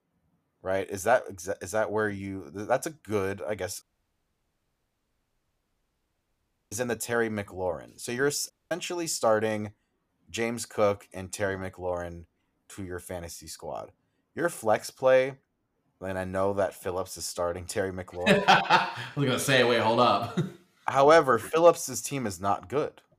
right is that, is that where you that's a good i guess is in the terry mclaurin so you're essentially starting james cook and terry mclaurin to your fantasy squad your flex play and i know that phillips is starting terry mclaurin i was gonna say wait hold up however phillips's team is not good